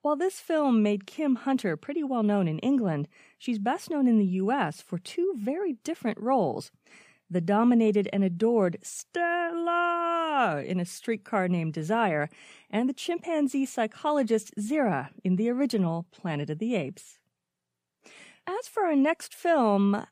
While this film made Kim Hunter pretty well known in England, she's best known in the US for two very different roles the dominated and adored Stella in A Streetcar Named Desire, and the chimpanzee psychologist Zira in the original Planet of the Apes. As for our next film,